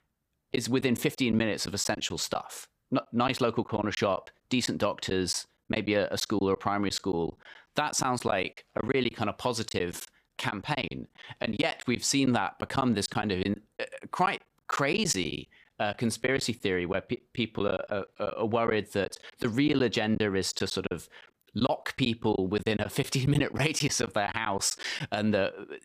Is within 15 minutes of essential stuff. No, nice local corner shop, decent doctors, maybe a, a school or a primary school. That sounds like a really kind of positive campaign. And yet we've seen that become this kind of in, uh, quite crazy uh, conspiracy theory where pe- people are, are, are worried that the real agenda is to sort of lock people within a 15 minute radius of their house. And the,